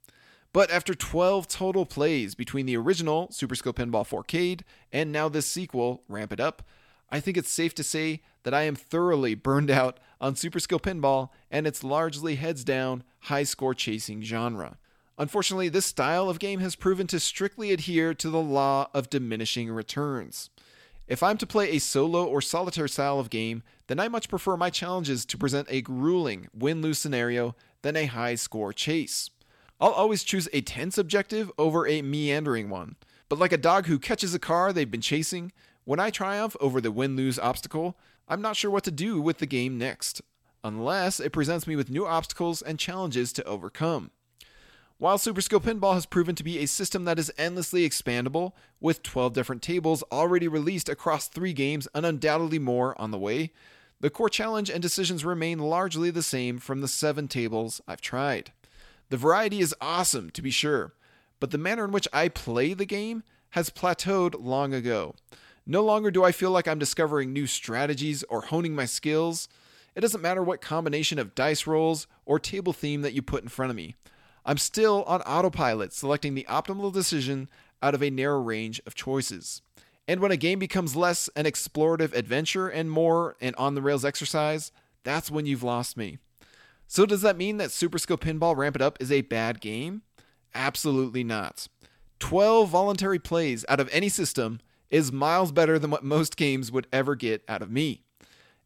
But after 12 total plays between the original Super Skill Pinball 4K and now this sequel, Ramp It Up, I think it's safe to say that I am thoroughly burned out on Super Skill Pinball and its largely heads-down high score chasing genre. Unfortunately, this style of game has proven to strictly adhere to the law of diminishing returns. If I'm to play a solo or solitaire style of game, then I much prefer my challenges to present a grueling win-lose scenario than a high score chase. I'll always choose a tense objective over a meandering one, but like a dog who catches a car they've been chasing, when I triumph over the win lose obstacle, I'm not sure what to do with the game next, unless it presents me with new obstacles and challenges to overcome. While Super Skill Pinball has proven to be a system that is endlessly expandable, with 12 different tables already released across three games and undoubtedly more on the way, the core challenge and decisions remain largely the same from the seven tables I've tried. The variety is awesome, to be sure, but the manner in which I play the game has plateaued long ago. No longer do I feel like I'm discovering new strategies or honing my skills. It doesn't matter what combination of dice rolls or table theme that you put in front of me. I'm still on autopilot, selecting the optimal decision out of a narrow range of choices. And when a game becomes less an explorative adventure and more an on the rails exercise, that's when you've lost me. So, does that mean that SuperScope Pinball Ramp It Up is a bad game? Absolutely not. 12 voluntary plays out of any system is miles better than what most games would ever get out of me.